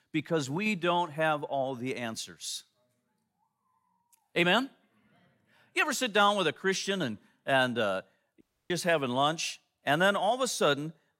because we don't have all the answers amen you ever sit down with a christian and and uh, you're just having lunch and then all of a sudden